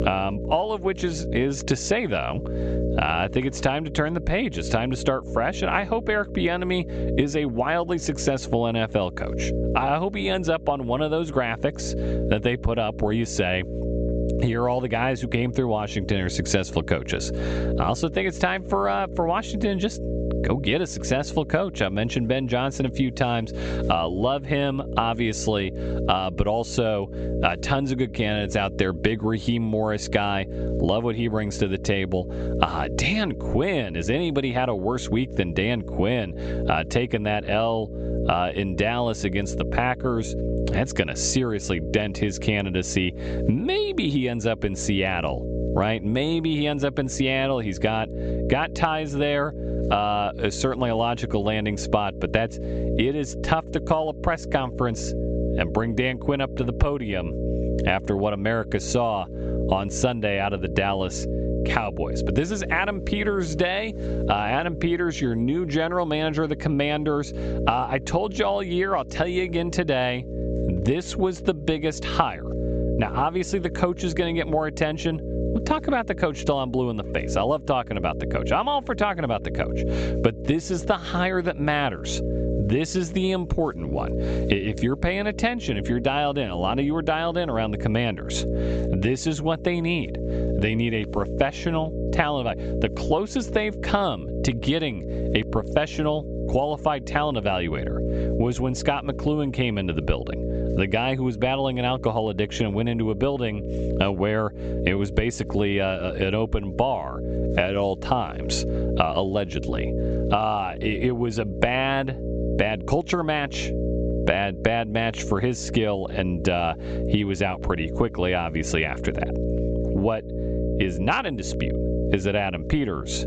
Um, all of which is, is to say, though. Uh, I think it's time to turn the page. It's time to start fresh, and I hope Eric Bieniemy is a wildly successful NFL coach. I hope he ends up on one of those graphics that they put up where you say, "Here are all the guys who came through Washington are successful coaches." I also think it's time for uh, for Washington just go get a successful coach. I mentioned Ben Johnson a few times. Uh, love him, obviously, uh, but also uh, tons of good candidates out there. Big Raheem Morris guy. Love what he brings to the table. Uh, Dan Quinn has anybody had a worse week than Dan Quinn uh, taking that L uh, in Dallas against the Packers that's gonna seriously dent his candidacy. Maybe he ends up in Seattle right maybe he ends up in Seattle he's got, got ties there uh, certainly a logical landing spot but that's it is tough to call a press conference and bring Dan Quinn up to the podium after what America saw on Sunday out of the Dallas cowboys but this is adam peters day uh, adam peters your new general manager of the commanders uh, i told you all year i'll tell you again today this was the biggest hire now obviously the coach is going to get more attention we'll talk about the coach still on blue in the face i love talking about the coach i'm all for talking about the coach but this is the hire that matters this is the important one if you're paying attention if you're dialed in a lot of you are dialed in around the commanders this is what they need they need a professional talent. The closest they've come to getting a professional qualified talent evaluator was when Scott McLuhan came into the building. The guy who was battling an alcohol addiction went into a building uh, where it was basically uh, an open bar at all times, uh, allegedly. Uh, it was a bad, bad culture match, bad, bad match for his skill. And uh, he was out pretty quickly, obviously, after that. What? Is not in dispute. Is that Adam Peters